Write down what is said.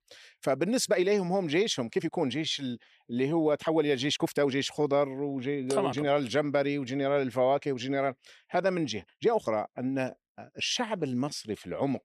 فبالنسبه اليهم هم جيشهم كيف يكون جيش اللي هو تحول الى جيش كفته وجيش خضر وجنرال جمبري وجنرال الفواكه وجنرال هذا من جهه، جهه اخرى ان الشعب المصري في